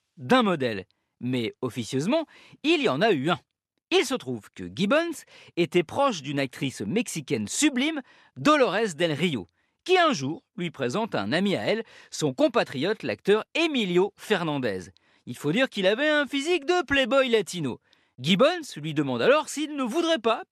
d'un modèle, mais officieusement, il y en a eu un. Il se trouve que Gibbons était proche d'une actrice mexicaine sublime, Dolores Del Rio qui un jour lui présente un ami à elle, son compatriote l'acteur Emilio Fernandez. Il faut dire qu'il avait un physique de playboy latino. Gibbons lui demande alors s'il ne voudrait pas